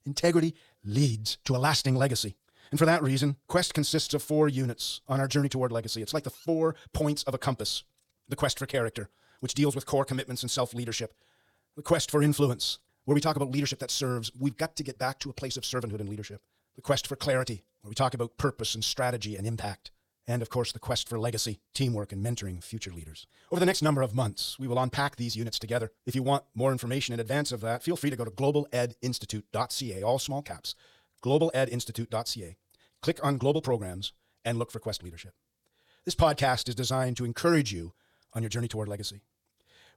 Integrity leads to a lasting legacy. And for that reason, Quest consists of four units on our journey toward legacy. It's like the four points of a compass the quest for character, which deals with core commitments and self leadership. The quest for influence, where we talk about leadership that serves. We've got to get back to a place of servanthood and leadership. The quest for clarity, where we talk about purpose and strategy and impact. And of course, the quest for legacy, teamwork, and mentoring future leaders. Over the next number of months, we will unpack these units together. If you want, more information in advance of that, feel free to go to globaledinstitute.ca, all small caps, globaledinstitute.ca, click on global programs, and look for Quest Leadership. This podcast is designed to encourage you on your journey toward legacy